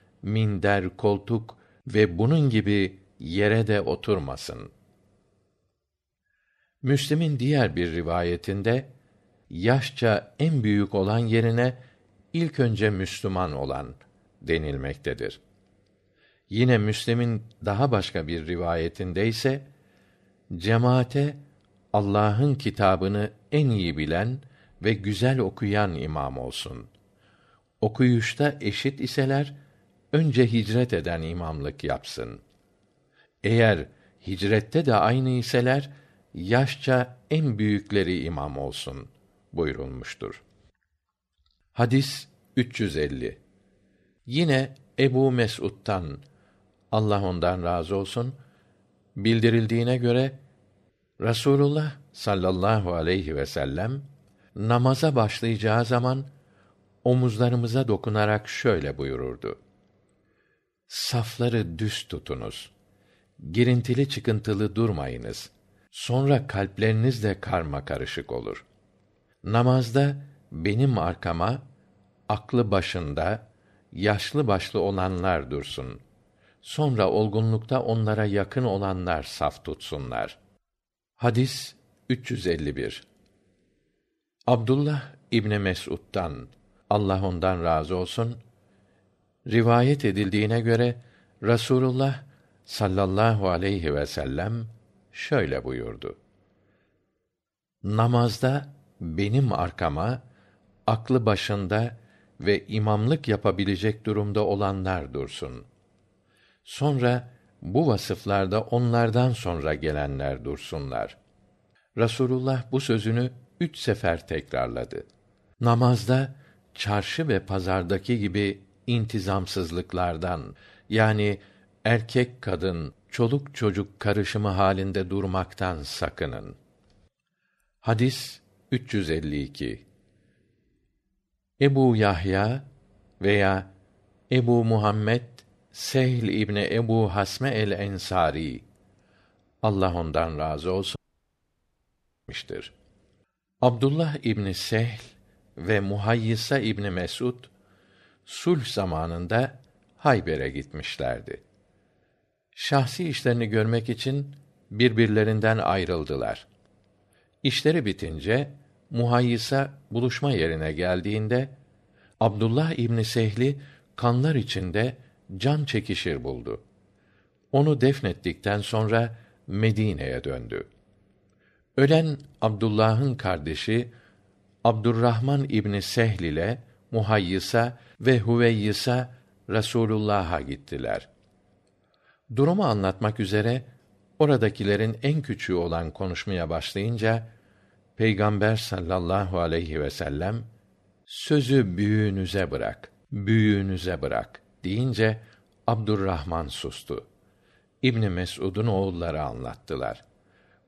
minder, koltuk ve bunun gibi yere de oturmasın. Müslimin diğer bir rivayetinde yaşça en büyük olan yerine ilk önce müslüman olan denilmektedir. Yine Müslimin daha başka bir rivayetinde ise cemaate Allah'ın kitabını en iyi bilen ve güzel okuyan imam olsun. Okuyuşta eşit iseler önce hicret eden imamlık yapsın. Eğer hicrette de aynı iseler yaşça en büyükleri imam olsun buyurulmuştur. Hadis 350. Yine Ebu Mesud'dan Allah ondan razı olsun bildirildiğine göre Rasulullah sallallahu aleyhi ve sellem namaza başlayacağı zaman omuzlarımıza dokunarak şöyle buyururdu. Safları düz tutunuz. Girintili çıkıntılı durmayınız. Sonra kalpleriniz de karma karışık olur. Namazda benim arkama aklı başında yaşlı başlı olanlar dursun. Sonra olgunlukta onlara yakın olanlar saf tutsunlar. Hadis 351. Abdullah İbn Mesud'dan Allah ondan razı olsun rivayet edildiğine göre Rasulullah sallallahu aleyhi ve sellem şöyle buyurdu. Namazda benim arkama aklı başında ve imamlık yapabilecek durumda olanlar dursun. Sonra bu vasıflarda onlardan sonra gelenler dursunlar. Rasulullah bu sözünü üç sefer tekrarladı. Namazda çarşı ve pazardaki gibi intizamsızlıklardan yani erkek kadın çoluk çocuk karışımı halinde durmaktan sakının. Hadis 352 Ebu Yahya veya Ebu Muhammed Sehl İbni Ebu Hasme el Ensari Allah ondan razı olsun demiştir. Abdullah İbni Sehl ve Muhayyisa İbni Mesud sulh zamanında Hayber'e gitmişlerdi. Şahsi işlerini görmek için birbirlerinden ayrıldılar. İşleri bitince Muhayyisa buluşma yerine geldiğinde Abdullah İbn Sehli kanlar içinde can çekişir buldu. Onu defnettikten sonra Medine'ye döndü. Ölen Abdullah'ın kardeşi Abdurrahman İbn Sehl ile Muhayyisa ve Huveyyisa Resulullah'a gittiler. Durumu anlatmak üzere oradakilerin en küçüğü olan konuşmaya başlayınca Peygamber sallallahu aleyhi ve sellem sözü büyüğünüze bırak, büyüğünüze bırak deyince Abdurrahman sustu. İbn Mesud'un oğulları anlattılar.